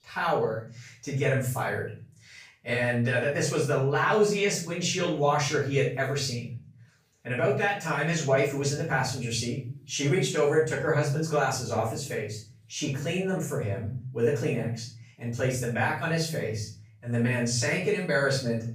power to get him fired. And uh, that this was the lousiest windshield washer he had ever seen. And about that time, his wife, who was in the passenger seat, she reached over and took her husband's glasses off his face. She cleaned them for him with a Kleenex and placed them back on his face. And the man sank in embarrassment